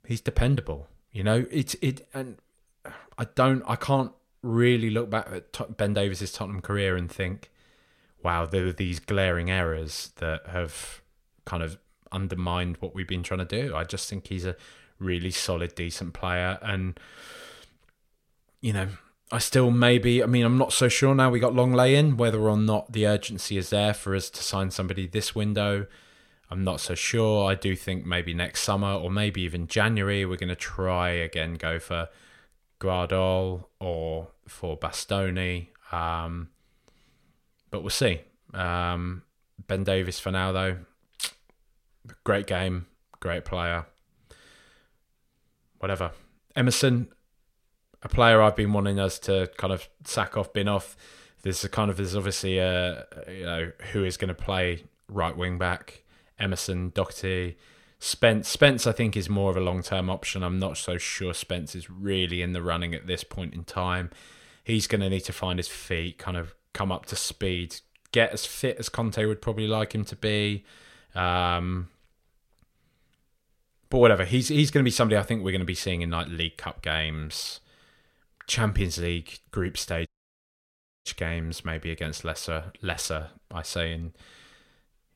He's dependable. You know, it's it, and I don't, I can't really look back at Ben Davies' Tottenham career and think, wow, there are these glaring errors that have kind of undermined what we've been trying to do. I just think he's a really solid decent player and you know, I still maybe I mean I'm not so sure now we got long lay in whether or not the urgency is there for us to sign somebody this window. I'm not so sure. I do think maybe next summer or maybe even January we're gonna try again go for Guardol or for Bastoni. Um but we'll see. Um Ben Davis for now though. Great game, great player. Whatever. Emerson, a player I've been wanting us to kind of sack off, bin off. There's a kind of, there's obviously a, you know, who is going to play right wing back. Emerson, Doherty, Spence. Spence, I think, is more of a long term option. I'm not so sure Spence is really in the running at this point in time. He's going to need to find his feet, kind of come up to speed, get as fit as Conte would probably like him to be. Um, but whatever, he's he's gonna be somebody I think we're gonna be seeing in like League Cup games, Champions League, group stage games, maybe against lesser lesser, I say in